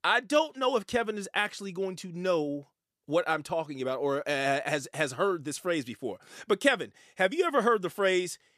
I don't know if Kevin is actually going to know what I'm talking about or uh, has has heard this phrase before. But Kevin, have you ever heard the phrase